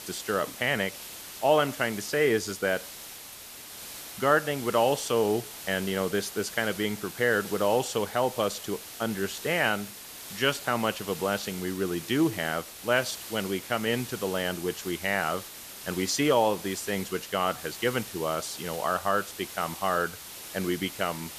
to stir up panic all i'm trying to say is, is that gardening would also and you know this, this kind of being prepared would also help us to understand just how much of a blessing we really do have lest when we come into the land which we have and we see all of these things which God has given to us, you know, our hearts become hard and we become,